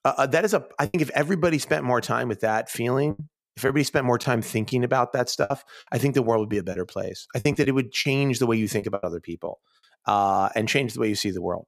uh, that is a i think if everybody spent more time with that feeling if everybody spent more time thinking about that stuff i think the world would be a better place i think that it would change the way you think about other people uh and change the way you see the world